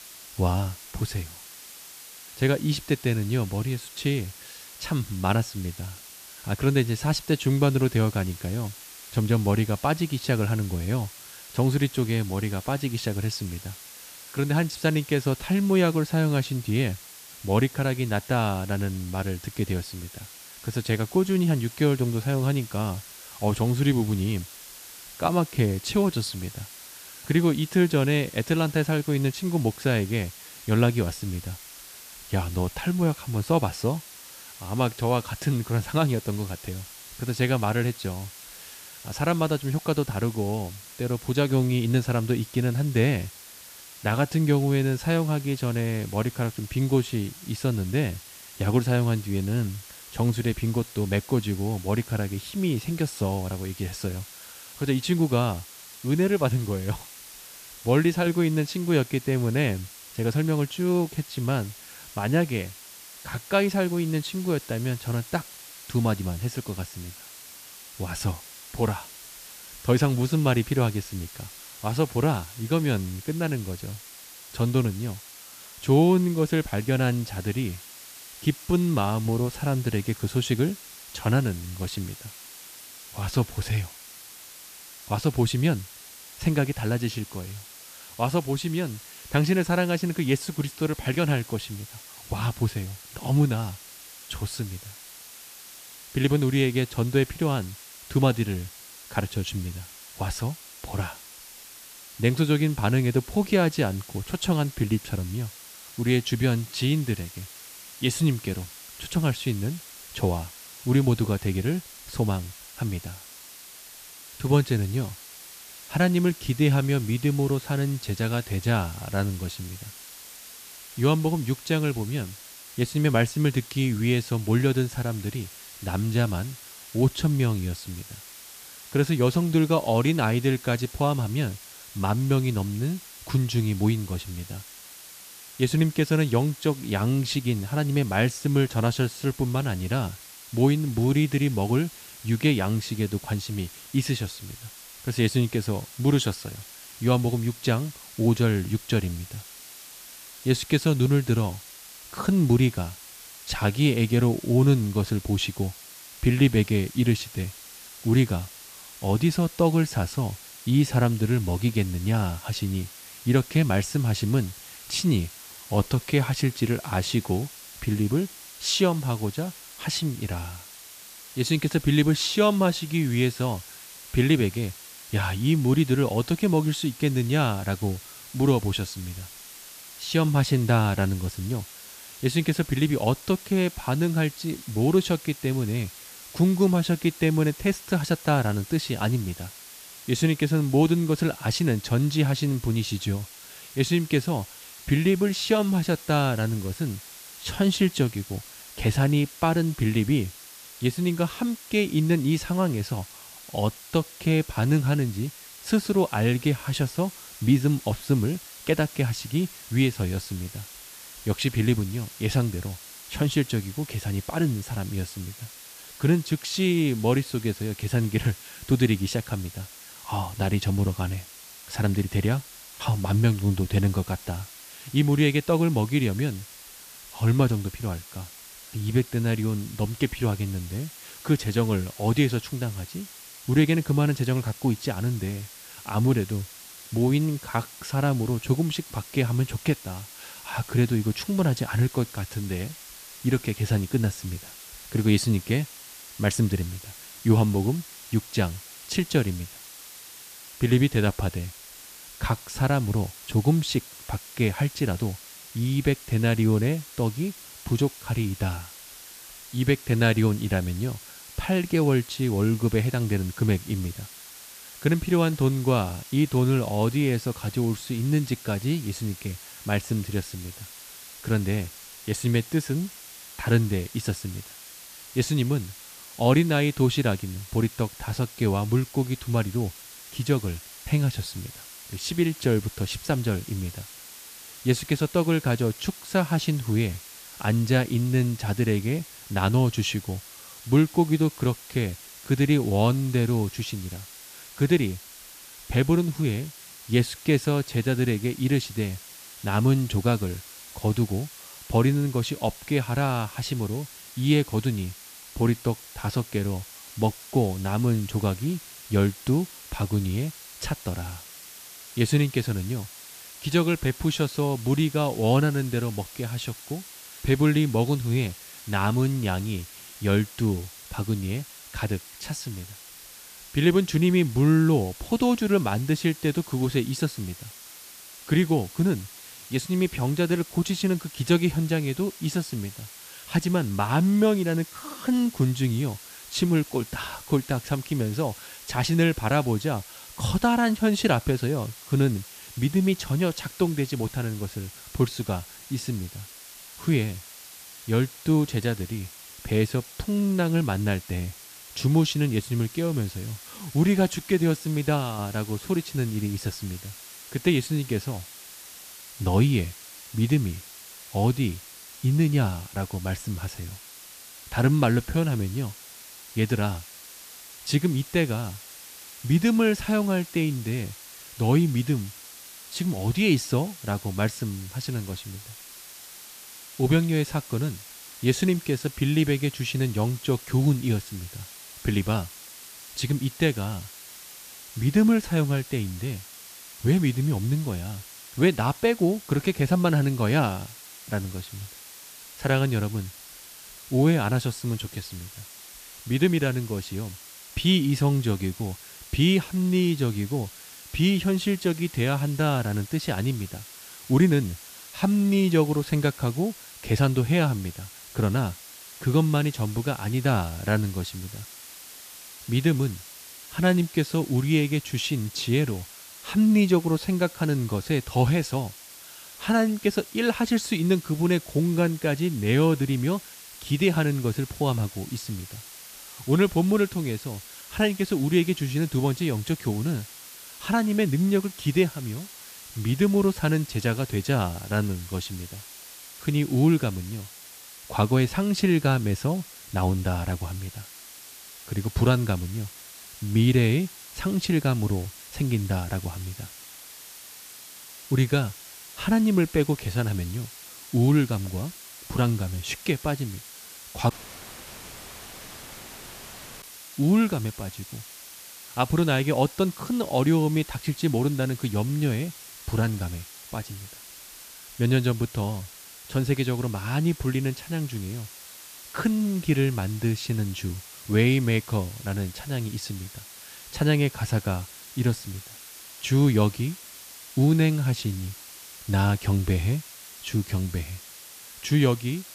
와 보세요. 제가 20대 때는요 머리의 수치 참 많았습니다. 아, 그런데 이제 40대 중반으로 되어 가니까요 점점 머리가 빠지기 시작을 하는 거예요. 정수리 쪽에 머리가 빠지기 시작을 했습니다. 그런데 한 집사님께서 탈모약을 사용하신 뒤에 머리카락이 났다라는 말을 듣게 되었습니다. 그래서 제가 꾸준히 한 6개월 정도 사용하니까 어 정수리 부분이 까맣게 채워졌습니다. 그리고 이틀 전에 애틀란타에 살고 있는 친구 목사에게 연락이 왔습니다. 야너 탈모약 한번 써봤어? 아마 저와 같은 그런 상황이었던 것 같아요. 그래서 제가 말을 했죠. 사람마다 좀 효과도 다르고 때로 부작용이 있는 사람도 있기는 한데 나 같은 경우에는 사용하기 전에 머리카락 좀빈 곳이 있었는데 약을 사용한 뒤에는 정수리에 빈 곳도 메꿔지고 머리카락에 힘이 생겼어 라고 얘기를 했어요. 그래서 이 친구가 은혜를 받은 거예요. 멀리 살고 있는 친구였기 때문에 제가 설명을 쭉 했지만 만약에 가까이 살고 있는 친구였다면 저는 딱두 마디만 했을 것 같습니다. 와서 보라. 더 이상 무슨 말이 필요하겠습니까? 와서 보라. 이거면 끝나는 거죠. 전도는요. 좋은 것을 발견한 자들이 기쁜 마음으로 사람들에게 그 소식을 전하는 것입니다. 와서 보세요. 와서 보시면 생각이 달라지실 거예요. 와서 보시면 당신을 사랑하시는 그 예수 그리스도를 발견할 것입니다. 와 보세요. 너무나 좋습니다. 빌립은 우리에게 전도에 필요한 두 마디를 가르쳐 줍니다. 와서 보라. 냉소적인 반응에도 포기하지 않고 초청한 빌립처럼요, 우리의 주변 지인들에게 예수님께로 초청할 수 있는 저와 우리 모두가 되기를 소망합니다. 두 번째는요, 하나님을 기대하며 믿음으로 사는 제자가 되자라는 것입니다. 요한복음 6장을 보면 예수님의 말씀을 듣기 위해서 몰려든 사람들이 남자만 5천 명이었습니다. 그래서 여성들과 어린 아이들까지 포함하면 만 명이 넘는 군중이 모인 것입니다. 예수님께서는 영적 양식인 하나님의 말씀을 전하셨을 뿐만 아니라 모인 무리들이 먹을 육의 양식에도 관심이 있으셨습니다. 그래서 예수님께서 물으셨어요. 요한복음 6장 5절, 6절입니다. 예수께서 눈을 들어 큰 무리가 자기에게로 오는 것을 보시고 빌립에게 이르시되 우리가 어디서 떡을 사서 이 사람들을 먹이겠느냐 하시니 이렇게 말씀하심은 친히 어떻게 하실지를 아시고 빌립을 시험하고자 하심이라 예수님께서 빌립을 시험하시기 위해서 빌립에게 야이 무리들을 어떻게 먹일 수 있겠느냐라고 물어보셨습니다. 시험하신다라는 것은요. 예수님께서 빌립이 어떻게 반응할지 모르셨기 때문에 궁금하셨기 때문에 테스트하셨다라는 뜻이 아닙니다. 예수님께서는 모든 것을 아시는, 전지하신 분이시죠. 예수님께서 빌립을 시험하셨다라는 것은 현실적이고 계산이 빠른 빌립이 예수님과 함께 있는 이 상황에서 어떻게 반응하는지 스스로 알게 하셔서 믿음 없음을 깨닫게 하시기 위해서였습니다. 역시 빌립은요, 예상대로 현실적이고 계산이 빠른 사람이었습니다. 그는 즉시 머릿속에서 계산기를 두드리기 시작합니다. 아, 날이 저물어 가네. 사람들이 대략, 아, 만명 정도 되는 것 같다. 이 무리에게 떡을 먹이려면, 얼마 정도 필요할까? 2 0 0데나리온 넘게 필요하겠는데, 그 재정을 어디에서 충당하지? 우리에게는 그 많은 재정을 갖고 있지 않은데, 아무래도 모인 각 사람으로 조금씩 받게 하면 좋겠다. 아, 그래도 이거 충분하지 않을 것 같은데. 이렇게 계산이 끝났습니다. 그리고 예수님께, 말씀드립니다. 요한복음 6장 7절입니다. 빌립이 대답하되 각 사람으로 조금씩 받게 할지라도 200데나리온의 떡이 부족하리이다. 200데나리온이라면요 8개월치 월급에 해당되는 금액입니다. 그는 필요한 돈과 이 돈을 어디에서 가져올 수 있는지까지 예수님께 말씀드렸습니다. 그런데 예수님의 뜻은 다른데 있었습니다. 예수님은 어린아이 도시락인 보리떡 다섯 개와 물고기 두 마리로 기적을 행하셨습니다. 11절부터 13절입니다. 예수께서 떡을 가져 축사하신 후에 앉아 있는 자들에게 나눠주시고 물고기도 그렇게 그들이 원대로 주시니라. 그들이 배부른 후에 예수께서 제자들에게 이르시되 남은 조각을 거두고 버리는 것이 없게 하라 하심으로 이에 거두니 보리떡 다섯 개로 먹고 남은 조각이 열두 바구니에 찼더라. 예수님께서는요, 기적을 베푸셔서 무리가 원하는 대로 먹게 하셨고, 배불리 먹은 후에 남은 양이 열두 바구니에 가득 찼습니다. 빌립은 주님이 물로 포도주를 만드실 때도 그곳에 있었습니다. 그리고 그는 예수님이 병자들을 고치시는 그 기적의 현장에도 있었습니다. 하지만 만명이라는 큰 군중이요. 침을 꼴딱꼴딱 삼키면서 자신을 바라보자 커다란 현실 앞에서요. 그는 믿음이 전혀 작동되지 못하는 것을 볼 수가 있습니다. 후에 열두 제자들이 배에서 풍랑을 만날 때 주무시는 예수님을 깨우면서요. 우리가 죽게 되었습니다. 라고 소리치는 일이 있었습니다. 그때 예수님께서 너희의 믿음이 어디 있느냐라고 말씀하세요. 다른 말로 표현하면요. 얘들아, 지금 이때가 믿음을 사용할 때인데 너희 믿음 지금 어디에 있어? 라고 말씀하시는 것입니다. 오병료의 사건은 예수님께서 빌립에게 주시는 영적 교훈이었습니다. 빌립아, 지금 이때가 믿음을 사용할 때인데 왜 믿음이 없는 거야? 왜나 빼고 그렇게 계산만 하는 거야? 라는 것입니다. 사랑한 여러분, 오해 안 하셨으면 좋겠습니다. 믿음이라는 것이요, 비이성적이고, 비합리적이고, 비현실적이 돼야 한다라는 뜻이 아닙니다. 우리는 합리적으로 생각하고 계산도 해야 합니다. 그러나, 그것만이 전부가 아니다라는 것입니다. 믿음은 하나님께서 우리에게 주신 지혜로 합리적으로 생각하는 것에 더해서 하나님께서 일하실 수 있는 그분의 공간까지 내어드리며 기대하는 것을 포함하고 있습니다. 오늘 본문을 통해서 하나님께서 우리에게 주시는 두 번째 영적 교훈은 하나님의 능력을 기대하며 믿음으로 사는 제자가 되자라는 것입니다. 흔히 우울감은요, 과거의 상실감에서 나온다라고 합니다. 그리고 불안감은요, 미래의 상실감으로 생긴다라고 합니다. 우리가 하나님을 빼고 계산하면요 우울감과 불안감에 쉽게 빠집니다. 과거의 우울감에 빠지고 앞으로 나에게 어떤 큰 어려움이 닥칠지 모른다는 그 염려에 불안감에 빠집니다. 몇년 전부터 전 세계적으로 많이 불리는 찬양 중에요 큰 길을 만드시는 주 Way Maker라는 찬양이 있습니다. 찬양의 가사가 이렇습니다. 주 여기 운행하시니, 나 경배해, 주 경배해. 주 여기